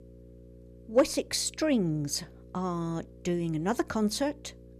Wessex Strings are doing another concert